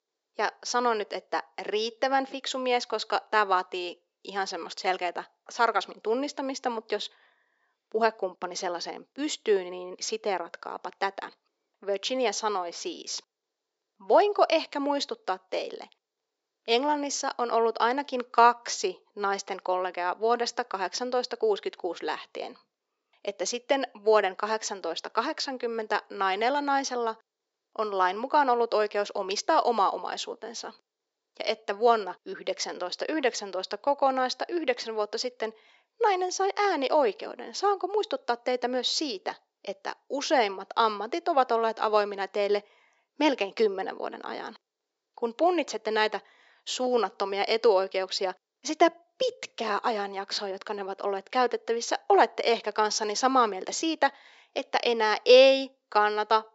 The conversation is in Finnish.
Ja sanoin nyt, että riittävän fiksu mies, koska tämä vaatii ihan semmoista selkeää sarkasmin tunnistamista, mutta jos puhekumppani sellaiseen pystyy, niin siteeratkaapa tätä. Virginia sanoi siis, voinko ehkä muistuttaa teille? Englannissa on ollut ainakin kaksi naisten kollegaa vuodesta 1866 lähtien että sitten vuoden 1880 naineella naisella on lain mukaan ollut oikeus omistaa oma omaisuutensa. Ja että vuonna 1919 kokonaista 9 vuotta sitten nainen sai äänioikeuden. Saanko muistuttaa teitä myös siitä, että useimmat ammatit ovat olleet avoimina teille melkein kymmenen vuoden ajan. Kun punnitsette näitä suunnattomia etuoikeuksia, sitä pitkää ajanjaksoa, jotka ne ovat olleet käytettävissä, olette ehkä kanssani samaa mieltä siitä, että enää ei kannata